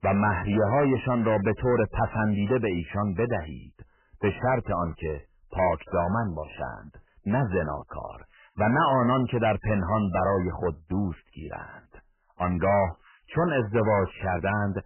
و مهریه هایشان را به طور پسندیده به ایشان بدهید به شرط آنکه پاک دامن باشند نه زناکار و نه آنان که در پنهان برای خود دوست گیرند آنگاه چون ازدواج کردند